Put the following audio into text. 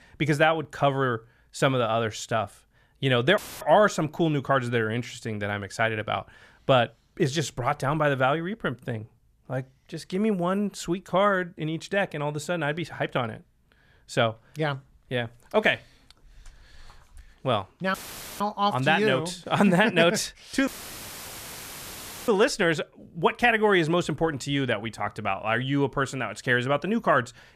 Because that would cover some of the other stuff. You know, there are some cool new cards that are interesting that I'm excited about, but it's just brought down by the value reprint thing. Like, just give me one sweet card in each deck and all of a sudden I'd be hyped on it. So, yeah. Yeah. Okay. Well, now off on to that you. note, on that note, to the listeners, what category is most important to you that we talked about? Are you a person that cares about the new cards,